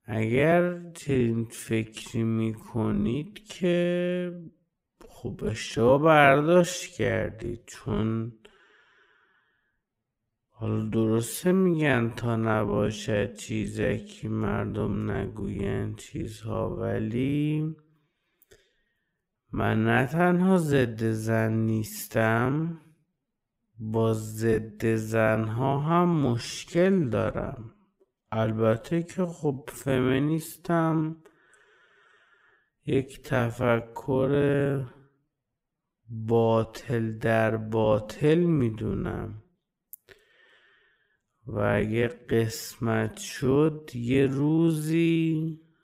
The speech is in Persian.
اگر چنین فکری میکنید که خب اشتباه برداشت کردید چون حالا درسته میگن تا نباشد چیزکی که مردم نگوین چیزها ولی من نه تنها ضد زن نیستم با ضد زن ها هم مشکل دارم البته که خب فمینیستم یک تفکر باطل در باطل میدونم و اگه قسمت شد یه روزی